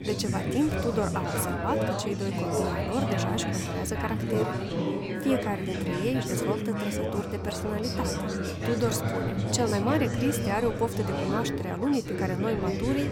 De ceva timp, Tudor a observat că cei doi copii ai lor deja își conturează caracterele. Fiecare dintre ei își dezvoltă trăsături de personalitate. Tudor spune, cel mai mare Cristi are o poftă de cunoaștere a lumii pe care noi maturii